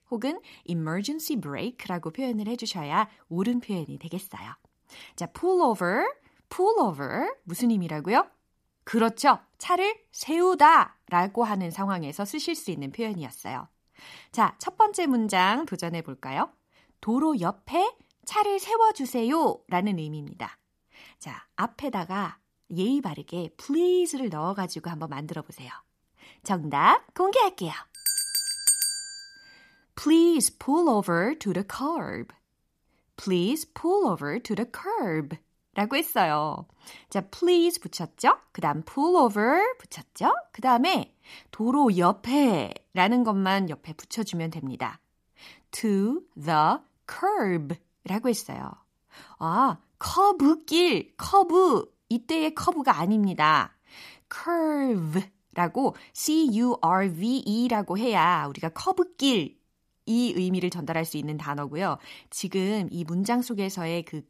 혹은 이머전시 브레이크라고 표현을 해주셔야 옳은 표현이 되겠어요. 자, pull over, pull over. 무슨 의미라고요? 그렇죠. 차를 세우다. 라고 하는 상황에서 쓰실 수 있는 표현이었어요. 자, 첫 번째 문장 도전해 볼까요? 도로 옆에 차를 세워주세요. 라는 의미입니다. 자, 앞에다가 예의 바르게 please를 넣어가지고 한번 만들어 보세요. 정답 공개할게요. Please pull over to the curb. Please pull over to the curb라고 했어요. 자, please 붙였죠. 그다음 pull over 붙였죠. 그다음에 도로 옆에라는 것만 옆에 붙여주면 됩니다. To the curb라고 했어요. 아, 커브길 커브 이때의 커브가 아닙니다. Curve라고 C-U-R-V-E라고 해야 우리가 커브길. 이 의미를 전달할 수 있는 단어고요. 지금 이 문장 속에서의 그